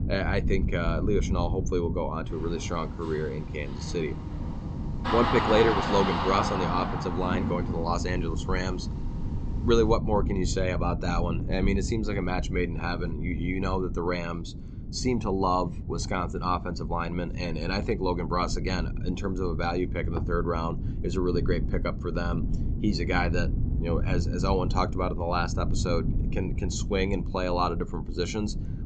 I think uh, Leo Chanel hopefully will go on to a really strong career in Kansas City. One pick later was Logan Bruss on the offensive line going to the Los Angeles Rams. Really, what more can you say about that one? I mean, it seems like a match made in heaven. You you know that the Rams. Seem to love Wisconsin offensive lineman, and I think Logan Bruss again in terms of a value pick in the third round is a really great pickup for them. He's a guy that you know, as as Owen talked about in the last episode, can can swing and play a lot of different positions,